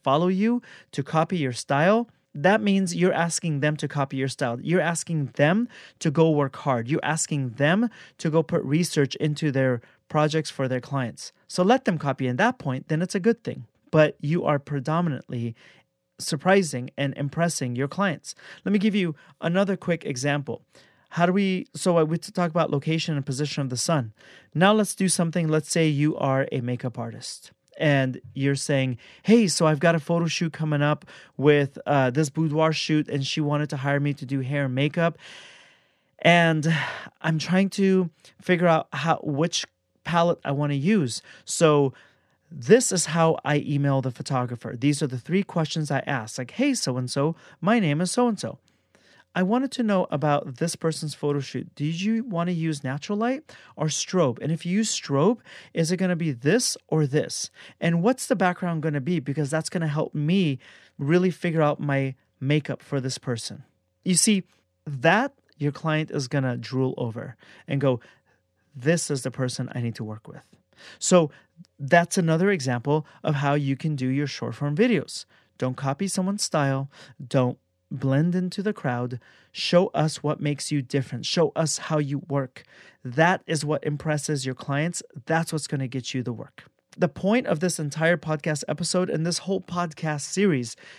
follow you to copy your style that means you're asking them to copy your style you're asking them to go work hard you're asking them to go put research into their projects for their clients so let them copy in that point then it's a good thing but you are predominantly surprising and impressing your clients let me give you another quick example how do we so i talk about location and position of the sun now let's do something let's say you are a makeup artist and you're saying hey so i've got a photo shoot coming up with uh, this boudoir shoot and she wanted to hire me to do hair and makeup and i'm trying to figure out how which palette i want to use so this is how i email the photographer these are the three questions i ask like hey so-and-so my name is so-and-so I wanted to know about this person's photo shoot. Did you want to use natural light or strobe? And if you use strobe, is it going to be this or this? And what's the background going to be? Because that's going to help me really figure out my makeup for this person. You see, that your client is going to drool over and go, this is the person I need to work with. So that's another example of how you can do your short form videos. Don't copy someone's style. Don't. Blend into the crowd, show us what makes you different, show us how you work. That is what impresses your clients. That's what's going to get you the work. The point of this entire podcast episode and this whole podcast series